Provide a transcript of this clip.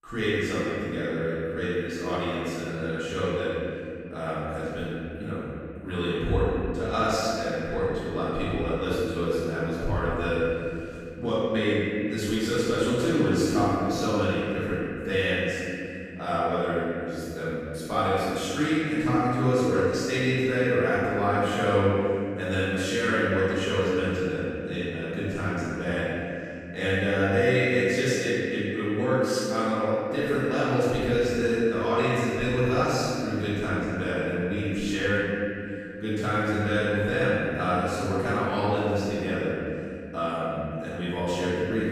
created something together and created this audience and and a show that um, has been you know really important to us and important to a lot of people that listen to us, and that was part of the. What made this week so special too was talking to so many different fans, uh, whether it was them spotting us in the street and talking to us, or at the stadium today, or at the live show, and them sharing what the show has meant to them in uh, good times and bad. And uh, they, it's just it, it it works on a different levels because the the audience has been with us through good times and bad, and we've shared good times and bad with them. Uh, so we're kind of all in this together. Um, and we've all shared the grief